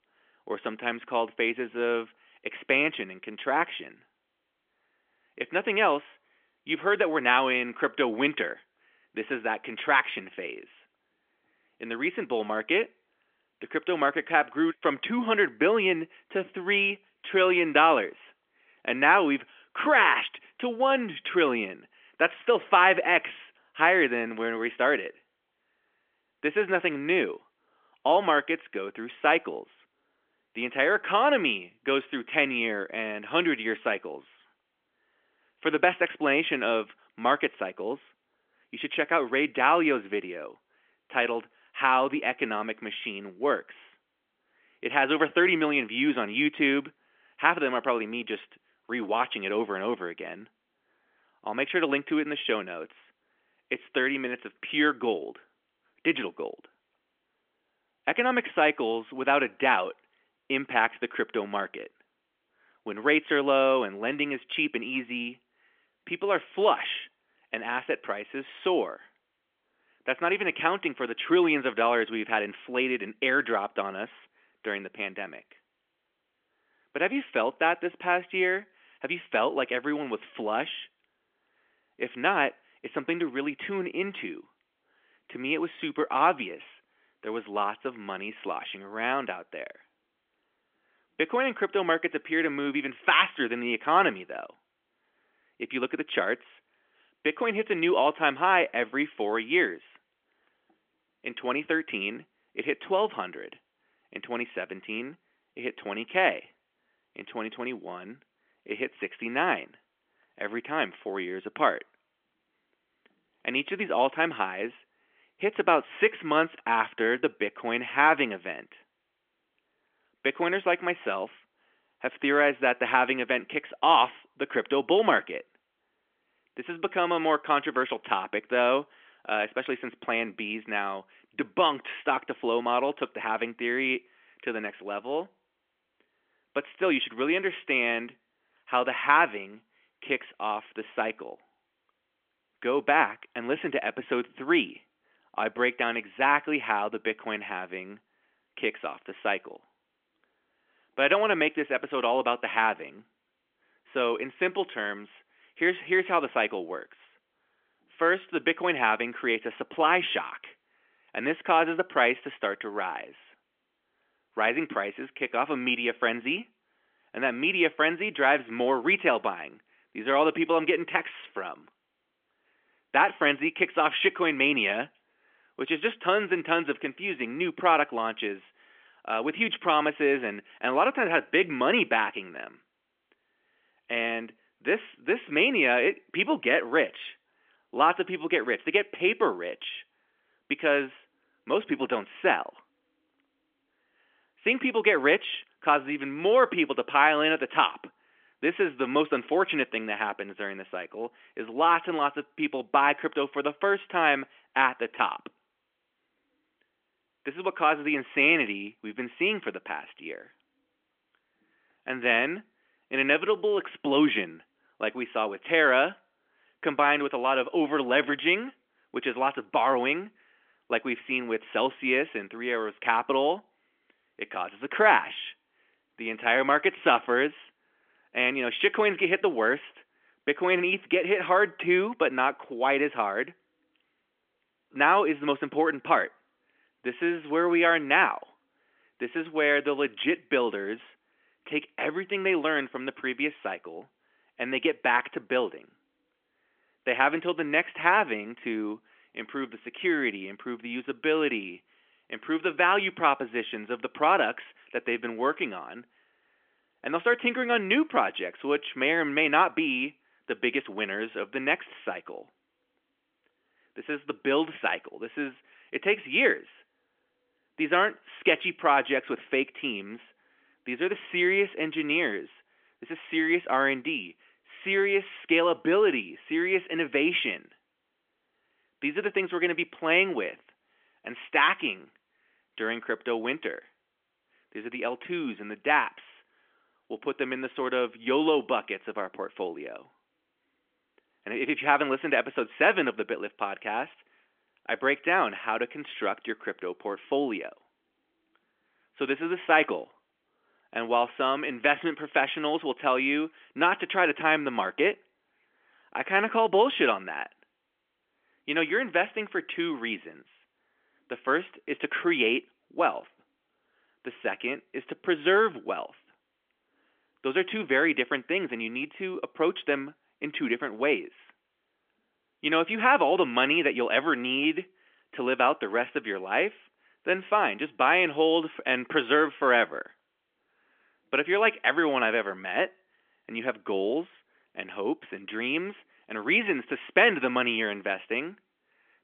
Or sometimes called phases of expansion and contraction. If nothing else, you've heard that we're now in crypto winter. This is that contraction phase. In the recent bull market, the crypto market cap grew from $200 billion to $3 trillion. And now we've crashed to $1 trillion. That's still 5x higher than when we started. This is nothing new. All markets go through cycles. The entire economy goes through 10-year and 100-year cycles. For the best explanation of market cycles, you should check out Ray Dalio's video titled How the Economic Machine Works. It has over 30 million views on YouTube. Half of them are probably me just rewatching it over and over again. I'll make sure to link to it in the show notes. It's 30 minutes of pure gold, digital gold. Economic cycles without a doubt Impact the crypto market. When rates are low and lending is cheap and easy, people are flush and asset prices soar. That's not even accounting for the trillions of dollars we've had inflated and airdropped on us during the pandemic. But have you felt that this past year? Have you felt like everyone was flush? If not, it's something to really tune into. To me, it was super obvious there was lots of money sloshing around out there. Bitcoin and crypto markets appear to move even faster than the economy, though. If you look at the charts, Bitcoin hits a new all time high every four years. In 2013, it hit 1200. In 2017, it hit 20K. In 2021, it hit 69 every time four years apart. And each of these all time highs hits about six months after the Bitcoin halving event. Bitcoiners like myself have theorized that the halving event kicks off the crypto bull market. This has become a more controversial topic, though, uh, especially since Plan B's now debunked stock to flow model took the halving theory to the next level. But still, you should really understand how the halving kicks off the cycle. Go back and listen to episode three. I break down exactly how the Bitcoin halving kicks off the cycle. But I don't want to make this episode all about the halving. So, in simple terms, here's, here's how the cycle works. First, the Bitcoin halving creates a supply shock, and this causes the price to start to rise. Rising prices kick off a media frenzy, and that media frenzy drives more retail buying. These are all the people I'm getting texts from. That frenzy kicks off shitcoin mania, which is just tons and tons of confusing new product launches. Uh, with huge promises and, and a lot of times has big money backing them, and this this mania, it, people get rich. Lots of people get rich. They get paper rich because most people don't sell. Seeing people get rich causes even more people to pile in at the top. This is the most unfortunate thing that happens during the cycle: is lots and lots of people buy crypto for the first time at the top. This is what causes the insanity we've been seeing for the past year, and then an inevitable explosion, like we saw with Terra, combined with a lot of over-leveraging, which is lots of borrowing, like we've seen with Celsius and Three Arrows Capital, it causes a crash. The entire market suffers, and you know shitcoins get hit the worst. Bitcoin and ETH get hit hard too, but not quite as hard. Now is the most important part this is where we are now. this is where the legit builders take everything they learned from the previous cycle and they get back to building. they have until the next halving to improve the security, improve the usability, improve the value propositions of the products that they've been working on. and they'll start tinkering on new projects, which may or may not be the biggest winners of the next cycle. this is the build cycle. this is, it takes years these aren't sketchy projects with fake teams these are the serious engineers this is serious r&d serious scalability serious innovation these are the things we're going to be playing with and stacking during crypto winter these are the l2s and the daps we'll put them in the sort of yolo buckets of our portfolio and if you haven't listened to episode 7 of the Bitlift podcast I break down how to construct your crypto portfolio. So, this is the cycle. And while some investment professionals will tell you not to try to time the market, I kind of call bullshit on that. You know, you're investing for two reasons. The first is to create wealth, the second is to preserve wealth. Those are two very different things, and you need to approach them in two different ways. You know, if you have all the money that you'll ever need to live out the rest of your life, then fine, just buy and hold and preserve forever. But if you're like everyone I've ever met, and you have goals and hopes and dreams and reasons to spend the money you're investing,